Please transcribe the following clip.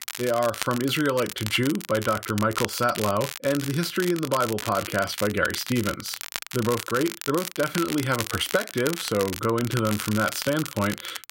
They are From Israelite to Jew by Dr. Michael Satlow and The History in the Bible podcast by Gary Stevens. They're both great. They both definitely have a perspective, so go into them from that standpoint,